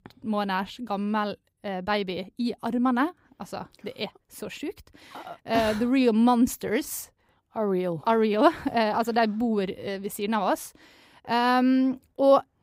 måneders gammel uh, baby i armene. Altså, det er så sjukt. Uh, the real monsters uh, uh. are real. Uh, altså, de bor uh, ved siden av oss. Um, og uh,